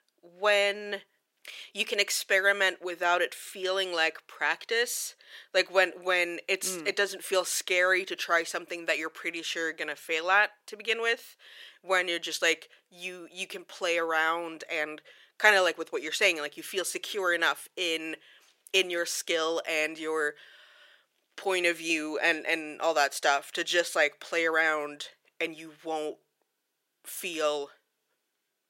when you can experiment without it feeling like practice like when when it's mm. it doesn't feel scary to try something that you're pretty sure you're going to fail at to begin with when you're just like you you can play around and kind of like with what you're saying like you feel secure enough in in your skill and your point of view and, and all that stuff to just like play around and you won't feel